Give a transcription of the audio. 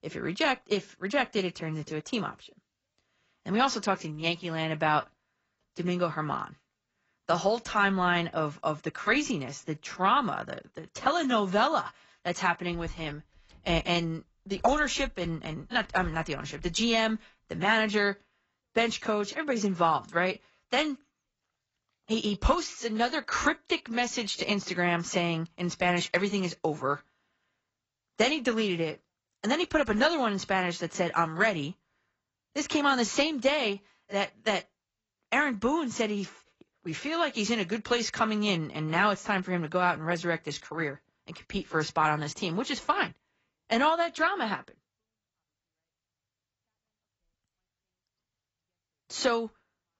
if it reject if rejected, it turns into a team option. And we also talked in Yankee Land about Domingo Herman, the whole timeline of of the craziness, the trauma, the, the telenovela that's happening with him, and, and the ownership and and not I am mean, not the ownership, the GM, the manager, bench coach, everybody's involved, right? Then he, he posts another cryptic message to Instagram saying in Spanish, "Everything is over." Then he deleted it. And then he put up another one in Spanish that said I'm ready. This came on the same day that that Aaron Boone said he f- we feel like he's in a good place coming in and now it's time for him to go out and resurrect his career and compete for a spot on this team, which is fine. And all that drama happened. So